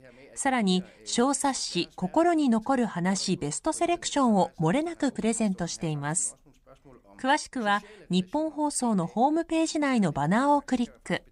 さらに、小冊子、心に残る話、ベストセレクションを漏れなくプレゼントしています。詳しくは、日本放送のホームページ内のバナーを